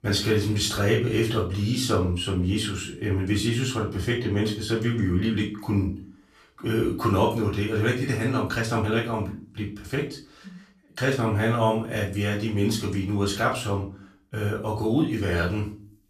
man skal ligesom, stræbe efter at blive som som Jesus. Jamen hvis Jesus var det perfekte menneske, så ville vi jo alligevel ikke kunne, øh, kunne opnå det. Og det er jo ikke det det handler om Kristendom. handler ikke om at blive perfekt. Mm. Kristendom handler om at vi er de mennesker vi nu er skabt som øh, at gå ud i verden